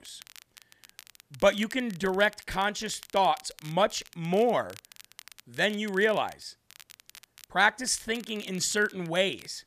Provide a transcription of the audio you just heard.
But you can direct conscious thoughts much more than you realize. Practice thinking in certain ways.